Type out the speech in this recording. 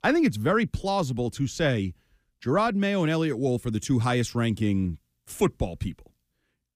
I think it's very plausible to say Gerard Mayo and Elliot Wolf are the two highest ranking football people,